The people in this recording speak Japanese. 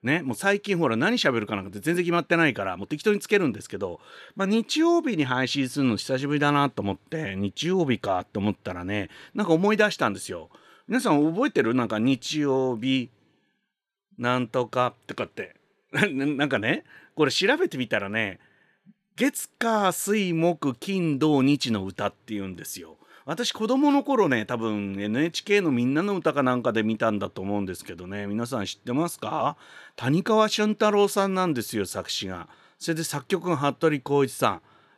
ね。もう最近ほら、何喋るかなんか全然決まってないから、もう適当につけるんですけど、日曜日に配信するの久しぶりだなと思って、日曜日かと思ったらね、なんか思い出したんですよ。皆さん覚えてるなんか日曜日、なんとかってかって 。なんかね、これ調べてみたらね、月火、水、木、金、土、日の歌っていうんですよ私子供の頃ね多分 NHK の「みんなの歌かなんかで見たんだと思うんですけどね皆さん知ってますか谷川俊太郎さんなんですよ作詞がそれで作曲の服,服部浩一さん